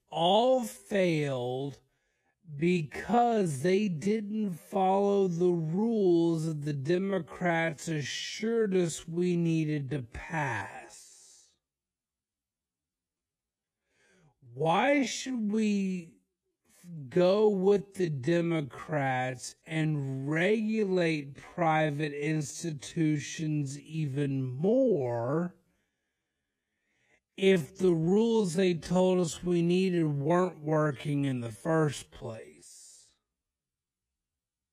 all failed because they didn't follow the rules that the Democrats assured us we needed to pass. Why should we go with the Democrats and regulate private institutions even more? If the rules they told us we needed weren't working in the first place,